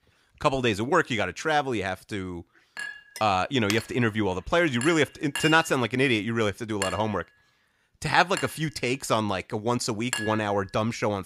a couple of days of work. You got to travel. You have to, uh, you know, you have to interview all the players. You really have to, to not sound like an idiot, you really have to do a lot of homework. To have like a few takes on like a once a week, one hour dumb show on